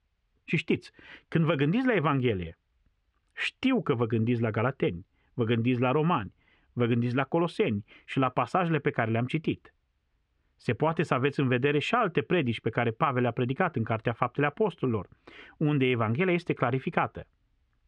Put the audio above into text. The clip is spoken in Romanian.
Și știți, când vă gândiți la Evanghelie, știu că vă gândiți la Galateni, vă gândiți la Romani, vă gândiți la Coloseni și la pasajele pe care le-am citit. Se poate să aveți în vedere și alte predici pe care Pavel le-a predicat în Cartea Faptele Apostolilor, unde Evanghelia este clarificată.